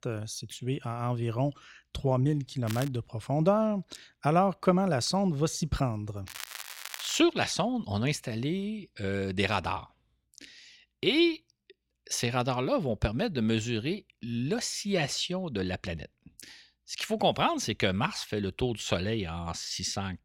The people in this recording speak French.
situé à environ 3000 km de profondeur. Alors, comment la sonde va s'y prendre? Sur la sonde, on a installé euh, des radars. Et ces radars-là vont permettre de mesurer l'oscillation de la planète. Ce qu'il faut comprendre, c'est que Mars fait le tour du Soleil en